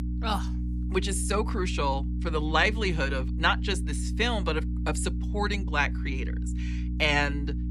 Ugh. which is so crucial for the livelihood of not just this film, but of, of supporting Black creators and